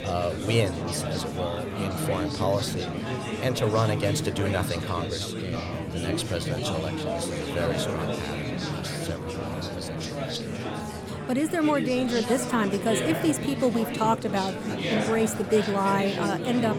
uh, wins, as it were, in foreign policy, and to run against a do-nothing Congress in the next presidential election. This is a very strong pattern in the last several. Presidential administrations, but is there more danger this time? Because if these people we've talked about who embrace the big lie uh, end up